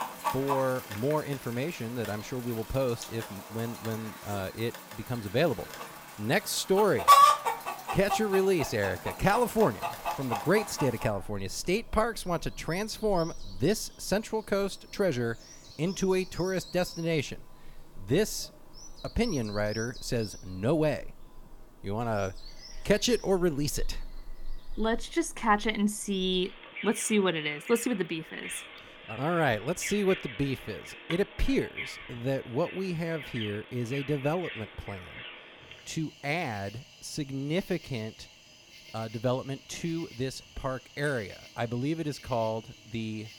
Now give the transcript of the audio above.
for more information that i'm sure we will post if when when uh, it becomes available next story catch or release erica california from the great state of california state parks want to transform this central coast treasure into a tourist destination this Opinion writer says, No way. You want to catch it or release it? Let's just catch it and see. Let's see what it is. Let's see what the beef is. All right. All right. Let's see what the beef is. It appears that what we have here is a development plan to add significant uh, development to this park area. I believe it is called the